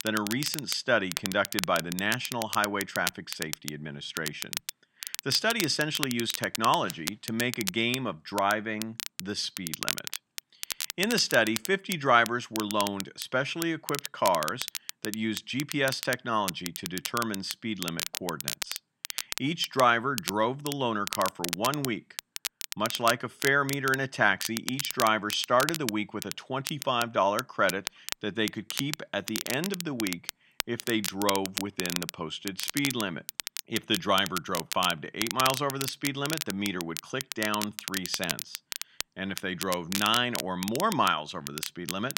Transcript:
than a recent study conducted by the National Highway Traffic Safety Administration. The study essentially used technology to make a game of driving the speed limit. In the study, 50 drivers were loaned specially equipped cars that used GPS technology to determine speed limit coordinates. Each driver drove the loaner car for one week. Much like a fare meter in a taxi, each driver started the week with a $25 credit that they could keep at the end of the week if they drove within the posted speed limit. If the driver drove five to eight miles over the speed limit, the meter would click down three cents. And if they drove nine or more miles over the speed limit,